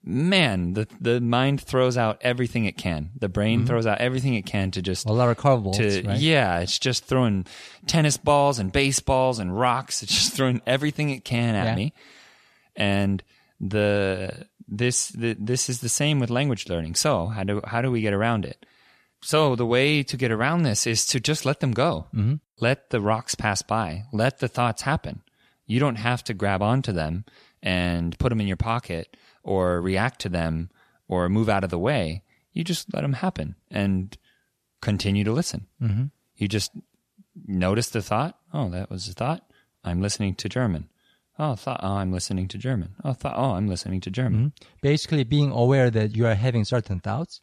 Man, the the mind throws out everything it can. The brain mm-hmm. throws out everything it can to just a lot of car right? Yeah, it's just throwing tennis balls and baseballs and rocks. It's just throwing everything it can at yeah. me. And the this the, this is the same with language learning. So how do how do we get around it? So the way to get around this is to just let them go. Mm-hmm. Let the rocks pass by. Let the thoughts happen. You don't have to grab onto them and put them in your pocket or react to them or move out of the way you just let them happen and continue to listen mm-hmm. you just notice the thought oh that was a thought i'm listening to german oh thought i'm listening to german oh thought oh i'm listening to german mm-hmm. basically being aware that you are having certain thoughts